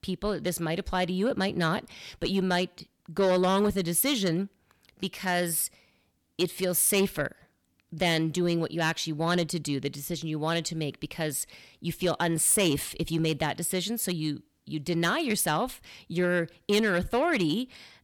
people this might apply to you it might not but you might go along with a decision because it feels safer than doing what you actually wanted to do, the decision you wanted to make, because you feel unsafe if you made that decision. So you you deny yourself your inner authority